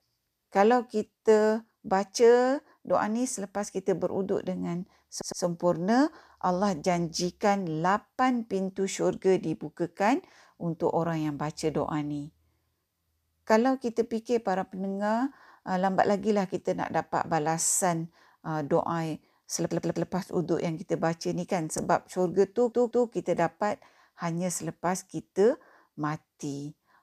kalau kita baca doa ni selepas kita beruduk dengan sempurna, Allah janjikan lapan pintu syurga dibukakan untuk orang yang baca doa ni. Kalau kita fikir, para pendengar, lambat lagilah kita nak dapat balasan doa selepas uduk yang kita baca ni kan, sebab syurga tu kita dapat hanya selepas kita mati